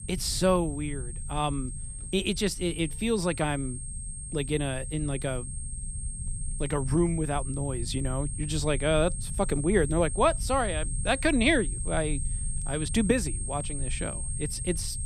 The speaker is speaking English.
it's so weird um it, it just it, it feels like i'm like in a in like a like a room without noise you know you're just like oh that's fucking weird and they're like what sorry i i couldn't hear you i i was too busy watching this show it's it's